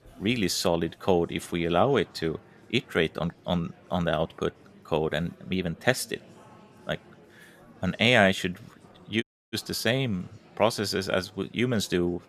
really solid code if we allow it to iterate on, on on the output code and even test it like an ai should use the same processes as humans do